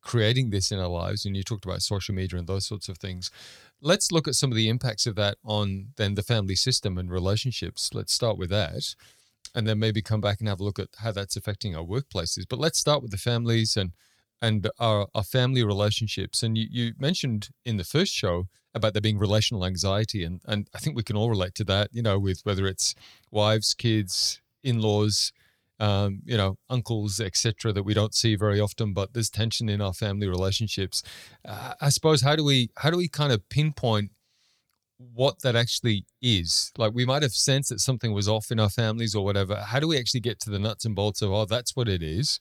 creating this in our lives and you talked about social media and those sorts of things let's look at some of the impacts of that on then the family system and relationships let's start with that and then maybe come back and have a look at how that's affecting our workplaces but let's start with the families and and our, our family relationships and you, you mentioned in the first show about there being relational anxiety and and i think we can all relate to that you know with whether it's wives kids in-laws um you know uncles etc that we don't see very often but there's tension in our family relationships uh, i suppose how do we how do we kind of pinpoint what that actually is. Like, we might have sensed that something was off in our families or whatever. How do we actually get to the nuts and bolts of, oh, that's what it is?